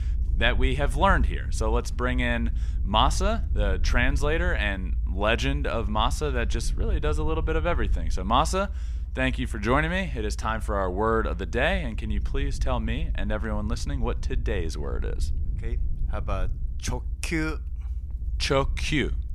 that we have learned here. So let's bring in Masa, the translator and legend of Masa that just really does a little bit of everything. So Masa, thank you for joining me. It is time for our word of the day and can you please tell me and everyone listening what today's word is? Okay? How about Chokyu. Chokyu.